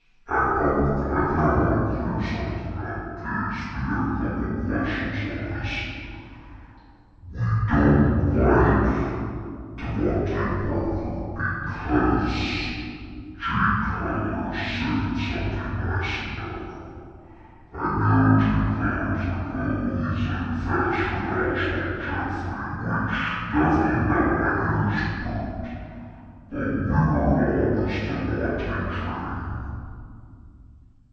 I I, I kind of want to clear something up because we got a couple of questions on this. We don't like. Devonte Parker because Jay Cutler said something nice about him I know Jay Cutler was like oh he's like a faster Alshon Jeffrey which definitely got my ears perked but we were on this Devontae train